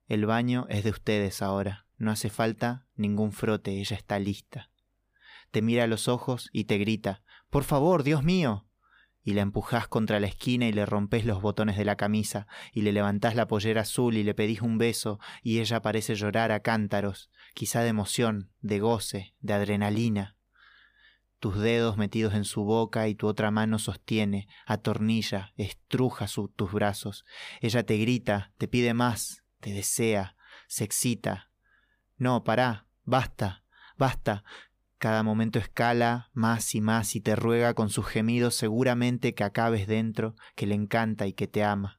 El baño es de ustedes ahora. No hace falta ningún frote. Ella está lista. Te mira a los ojos y te grita: ¡Por favor, Dios mío! Y la empujas contra la esquina y le rompes los botones de la camisa. Y le levantás la pollera azul y le pedís un beso. Y ella parece llorar a cántaros. Quizá de emoción, de goce, de adrenalina. Tus dedos metidos en su boca y tu otra mano sostiene, atornilla, estruja su, tus brazos. Ella te grita, te pide más, te desea, se excita. No, pará, basta, basta. Cada momento escala más y más y te ruega con sus gemidos seguramente que acabes dentro, que le encanta y que te ama.